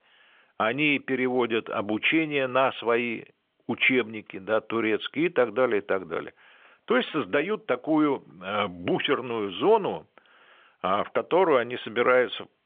Они переводят обучение на свои учебники, да, турецкие и так далее, и так далее. То есть создают такую буферную зону, в которую они собираются,